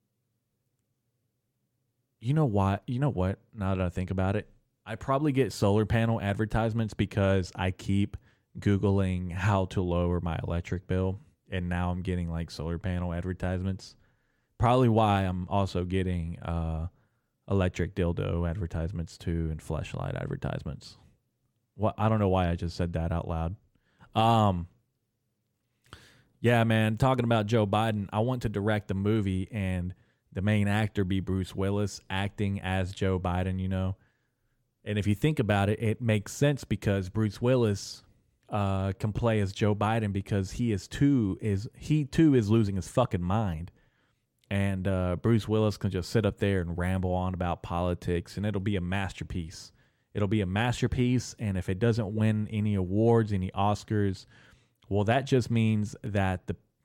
You know why you know what, now that I think about it, I probably get solar panel advertisements because I keep Googling how to lower my electric bill and now I'm getting like solar panel advertisements. Probably why I'm also getting uh Electric dildo advertisements too, and fleshlight advertisements. What well, I don't know why I just said that out loud. Um, yeah, man, talking about Joe Biden, I want to direct the movie and the main actor be Bruce Willis acting as Joe Biden. You know, and if you think about it, it makes sense because Bruce Willis uh, can play as Joe Biden because he is too is he too is losing his fucking mind. And uh, Bruce Willis can just sit up there and ramble on about politics, and it'll be a masterpiece. It'll be a masterpiece, and if it doesn't win any awards, any Oscars, well, that just means that the